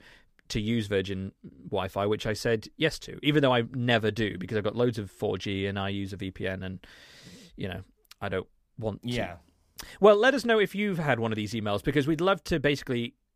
to use virgin wi-fi which i said yes to even though i never do because i've got loads of 4g and i use a vpn and you know I don't want. To. Yeah. Well, let us know if you've had one of these emails because we'd love to basically